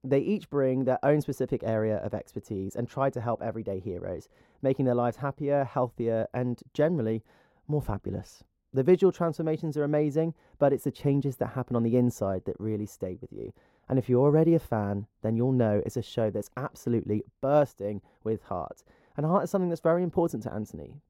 they each bring their own specific area of expertise and try to help everyday heroes, making their lives happier, healthier, and generally more fabulous. The visual transformations are amazing, but it's the changes that happen on the inside that really stay with you. And if you're already a fan, then you'll know it's a show that's absolutely bursting with heart. And heart is something that's very important to Anthony